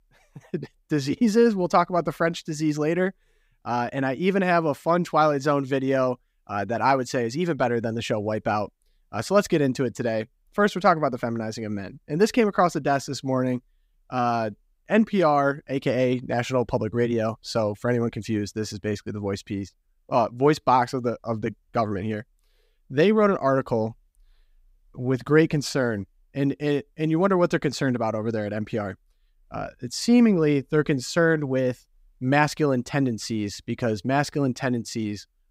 diseases. We'll talk about the French disease later. Uh, And I even have a fun Twilight Zone video uh, that I would say is even better than the show Wipeout. Uh, So let's get into it today. First, we're talking about the feminizing of men. And this came across the desk this morning. npr aka national public radio so for anyone confused this is basically the voice piece uh, voice box of the of the government here they wrote an article with great concern and and you wonder what they're concerned about over there at npr uh, it seemingly they're concerned with masculine tendencies because masculine tendencies